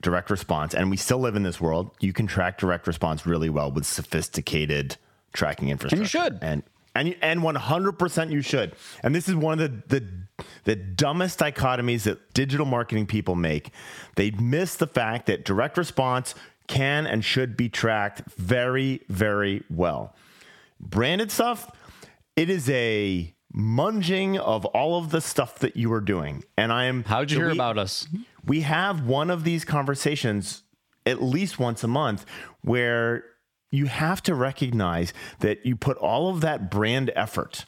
direct response, and we still live in this world. You can track direct response really well with sophisticated tracking infrastructure. And you should. And, and, and 100% you should. And this is one of the, the, the dumbest dichotomies that digital marketing people make. They miss the fact that direct response can and should be tracked very, very well. Branded stuff, it is a. Munging of all of the stuff that you are doing. And I am. How'd you hear about we, us? We have one of these conversations at least once a month where you have to recognize that you put all of that brand effort